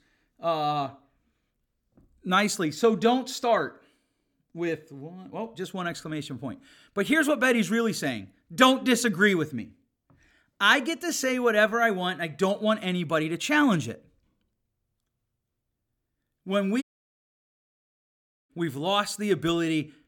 uh nicely so don't start with one, well just one exclamation point but here's what betty's really saying don't disagree with me i get to say whatever i want and i don't want anybody to challenge it when we we've lost the ability